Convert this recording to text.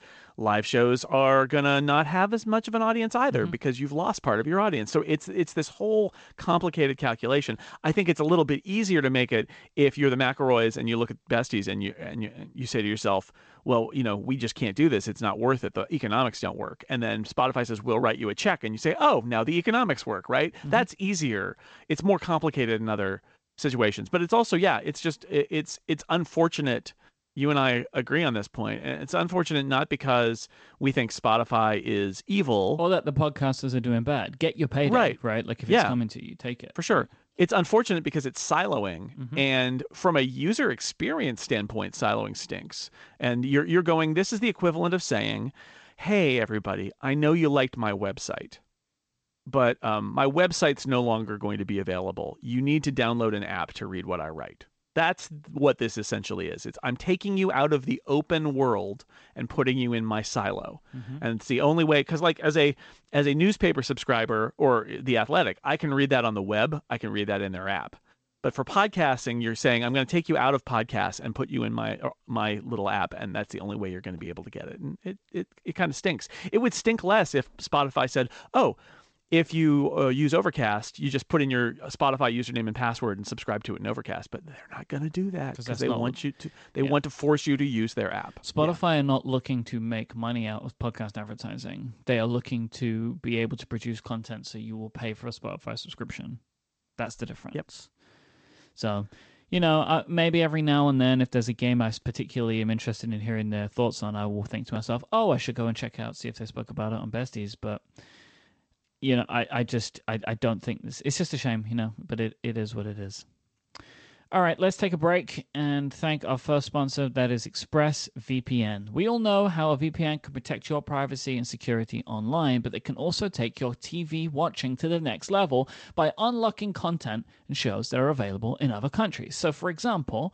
Live shows are gonna not have as much of an audience either mm-hmm. because you've lost part of your audience. So it's it's this whole complicated calculation. I think it's a little bit easier to make it if you're the McElroys and you look at Besties and you and you, you say to yourself, "Well, you know, we just can't do this. It's not worth it. The economics don't work." And then Spotify says, "We'll write you a check," and you say, "Oh, now the economics work. Right? Mm-hmm. That's easier. It's more complicated in other situations, but it's also yeah. It's just it's it's unfortunate." You and I agree on this point. It's unfortunate not because we think Spotify is evil. Or that the podcasters are doing bad. Get your payday, right? right? Like if it's yeah. coming to you, take it. For sure. It's unfortunate because it's siloing. Mm-hmm. And from a user experience standpoint, siloing stinks. And you're, you're going, this is the equivalent of saying, hey, everybody, I know you liked my website, but um, my website's no longer going to be available. You need to download an app to read what I write. That's what this essentially is. It's I'm taking you out of the open world and putting you in my silo, mm-hmm. and it's the only way. Because like as a as a newspaper subscriber or the athletic, I can read that on the web, I can read that in their app. But for podcasting, you're saying I'm going to take you out of podcasts and put you in my or my little app, and that's the only way you're going to be able to get it. And it it it kind of stinks. It would stink less if Spotify said, oh. If you uh, use Overcast, you just put in your Spotify username and password and subscribe to it in Overcast. But they're not going to do that because they not, want you to—they yeah. want to force you to use their app. Spotify yeah. are not looking to make money out of podcast advertising. They are looking to be able to produce content, so you will pay for a Spotify subscription. That's the difference. Yep. So, you know, I, maybe every now and then, if there's a game I particularly am interested in hearing their thoughts on, I will think to myself, "Oh, I should go and check out see if they spoke about it on Besties," but you know i, I just I, I don't think this, it's just a shame you know but it, it is what it is all right let's take a break and thank our first sponsor that is expressvpn we all know how a vpn can protect your privacy and security online but it can also take your tv watching to the next level by unlocking content and shows that are available in other countries so for example